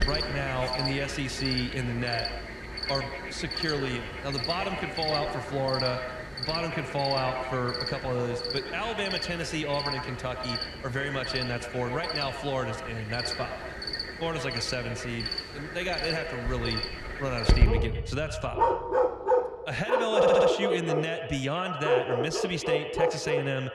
right now in the sec in the net are securely in now the bottom could fall out for florida the bottom could fall out for a couple of those but alabama tennessee auburn and kentucky are very much in that's four right now florida's in that's five florida's like a seven seed and they got they'd have to really run out of steam to get in so that's five ahead of lsu in the net beyond that are mississippi state texas a&m